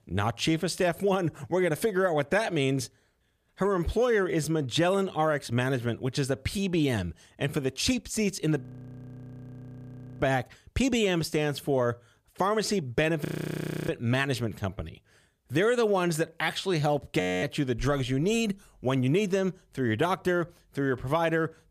not Chief of Staff One. We're going to figure out what that means. Her employer is Magellan RX Management, which is a PBM. And for the cheap seats in the back, PBM stands for Pharmacy Benefit Management Company. They're the ones that actually help get you the drugs you need when you need them through your doctor, through your provider,